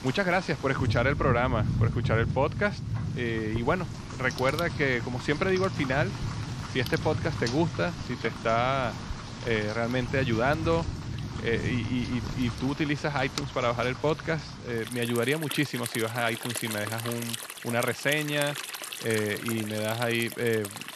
Muchas gracias por escuchar el programa, por escuchar el podcast eh, y bueno, recuerda que como siempre digo al final, si este podcast te gusta, si te está eh, realmente ayudando. Eh, y, y, y tú utilizas iTunes para bajar el podcast, eh, me ayudaría muchísimo si vas a iTunes y me dejas un, una reseña eh, y me das ahí eh,